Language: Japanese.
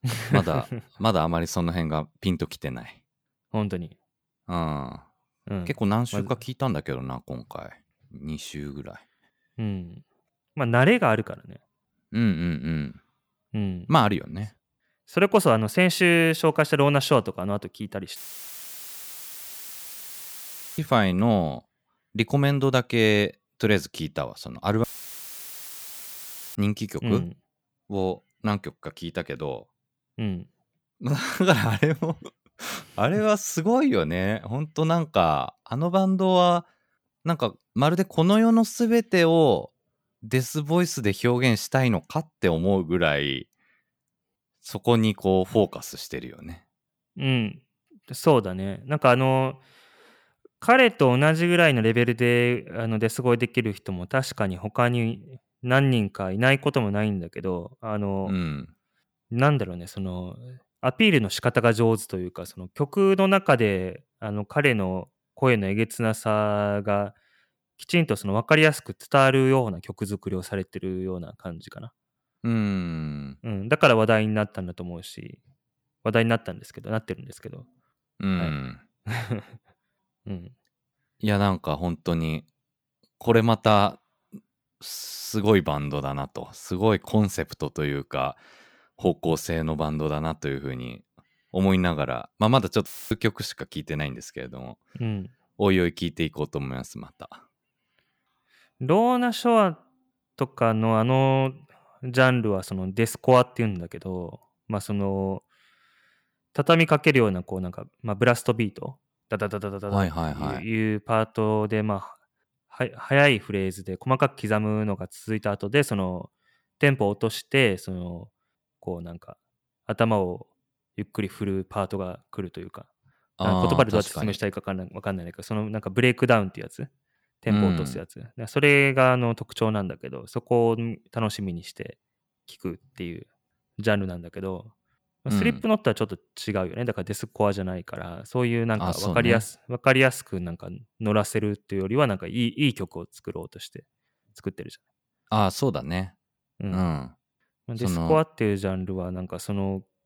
まだ まだあまりその辺がピンときてないほんとにうん、うんうん、結構何週か聞いたんだけどな、ま、今回2週ぐらいうんまあ慣れがあるからねうんうんうんうん、まああるよねそれこそあの先週紹介したローナーショーとかあの後聞いたりしSpotify のリコメンドだけとりあえず聞いたわそのアルバ人気曲を何曲か聞いたけど、うんうん、だからあれも あれはすごいよね本当 なんかあのバンドはなんかまるでこの世の全てをデスボイスで表現したいのかって思うぐらいそこにこうフォーカスしてるよねうん、うん、そうだねなんかあの彼と同じぐらいのレベルであのデスゴイできる人も確かに他に何人かいないこともないんだけどあの、うん、なんだろうねそのアピールの仕方が上手というかその曲の中であの彼の声のえげつなさがきちんとその分かりやすく伝わるような曲作りをされてるような感じかな。うんうん、だから話題になったんだと思うし話題になったんですけどなってるんですけど。うんはい うん、いやなんか本当にこれまたすごいバンドだなとすごいコンセプトというか方向性のバンドだなというふうに思いながら、まあ、まだちょ数曲しか聞いてないんですけれども、うん、おいおい聞いていこうと思いますまた。ローナショアとかのあのジャンルはそのデスコアって言うんだけど、まあ、その畳みかけるような,こうなんかまあブラストビート、ダダダダダというパートでまあは、早いフレーズで細かく刻むのが続いた後で、テンポを落としてそのこうなんか頭をゆっくり振るパートが来るというか、か言葉でどうやって説明したいかわかんない,ないかそのなんかブレイクダウンってやつ。テンポ落とすやつ、うん、それがあの特徴なんだけどそこを楽しみにして聴くっていうジャンルなんだけど、まあ、スリップノットはちょっと違うよね、うん、だからデスコアじゃないからそういう分かりやすくなんか乗らせるっていうよりはなんかい,い,いい曲を作ろうとして作ってるじゃんああそうだね、うんうん、デスコアっていうジャンルはなんかその